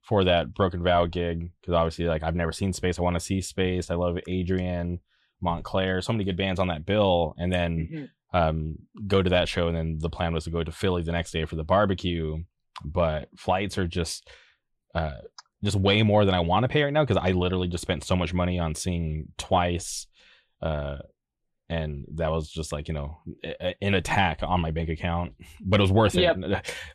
for that Broken Vow gig because obviously, like, I've never seen space. I want to see space. I love Adrian Montclair. So many good bands on that bill, and then mm-hmm. um go to that show, and then the plan was to go to Philly the next day for the barbecue. But flights are just uh just way more than I want to pay right now because I literally just spent so much money on seeing twice. Uh, and that was just like you know, an attack on my bank account. But it was worth it. Yep.